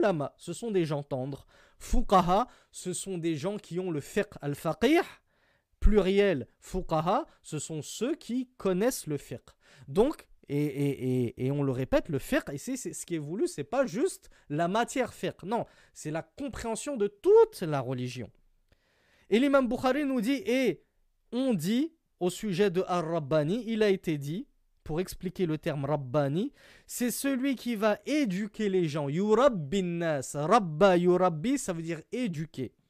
ce sont des gens tendres. Fuqaha, ce sont des gens qui ont le fiqh al-faqih. Pluriel, fuqaha, ce sont ceux qui connaissent le fiqh. Donc, et, et, et, et on le répète, le fiqh et c'est, c'est ce qui est voulu, c'est pas juste la matière fiqh. Non, c'est la compréhension de toute la religion. Et l'imam boukhari nous dit, et hey, on dit, au sujet de « al-Rabbani », il a été dit, pour expliquer le terme « Rabbani », c'est celui qui va éduquer les gens. « Yurab bin nas »« Rabba »« ça veut dire « éduquer